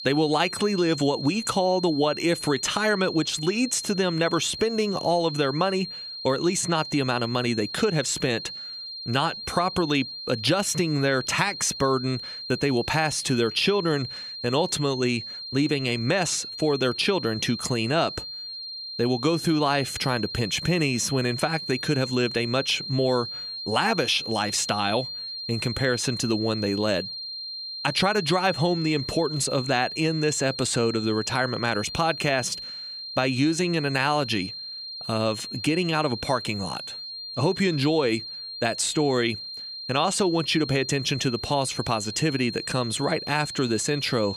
They will likely live what we call the what if retirement, which leads to them never spending all of their money, or at least not the amount of money they could have spent, not properly adjusting their tax burden that they will pass to their children, and ultimately leaving a mess for their children to clean up. They will go through life trying to pinch pennies when, in fact, they could have lived a much more lavish lifestyle in comparison to the one they led. I try to drive home the importance of that in this episode of the Retirement Matters podcast by using an analogy of getting out of a parking lot. I hope you enjoy that story and also want you to pay attention to the pause for positivity that comes right after this intro